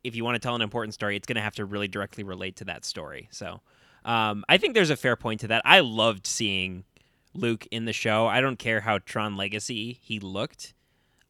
if you want to tell an important story, it's going to have to really directly relate to that story. So um, I think there's a fair point to that. I loved seeing... Luke in the show. I don't care how Tron Legacy he looked.